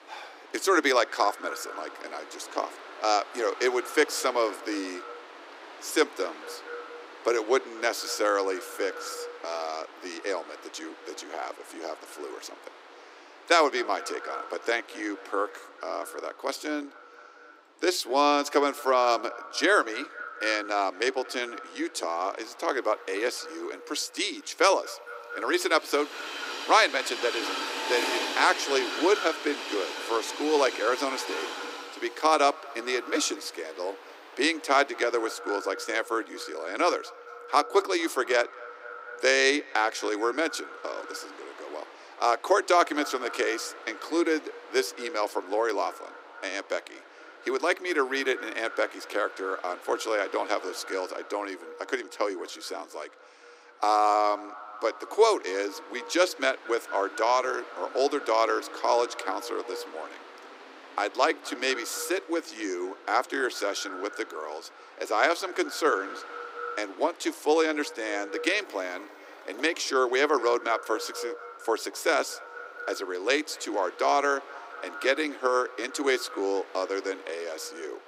it sort of be like cough medicine like and i just coughed uh, you know it would fix some of the symptoms but it wouldn't necessarily fix uh, the ailment that you that you have if you have the flu or something that would be my take on it but thank you perk uh, for that question this one's coming from Jeremy in uh, Mapleton, Utah. He's talking about ASU and prestige. Fellas, in a recent episode, Ryan mentioned that is that it actually would have been good for a school like Arizona State to be caught up in the admission scandal, being tied together with schools like Stanford, UCLA, and others. How quickly you forget they actually were mentioned. Oh, this isn't going to go well. Uh, court documents from the case included this email from Lori Laughlin and Aunt Becky he would like me to read it in aunt becky's character unfortunately i don't have those skills i don't even i couldn't even tell you what she sounds like um, but the quote is we just met with our daughter our older daughter's college counselor this morning i'd like to maybe sit with you after your session with the girls as i have some concerns and want to fully understand the game plan and make sure we have a roadmap for success as it relates to our daughter and getting her into a school other than ASU.